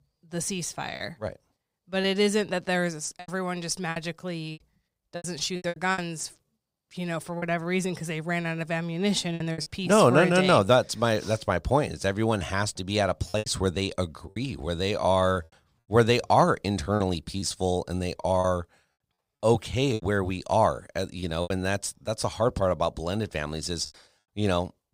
the ceasefire. Right. But it isn't that there's everyone just magically doesn't shoot their guns. You know, for whatever reason, because they ran out of ammunition and there's peace. No, for no, a no, day. no. That's my that's my point. Is everyone has to be at a place where they agree, where they are, where they are internally peaceful, and they are okay where we are. You know, and that's that's a hard part about blended families is, you know,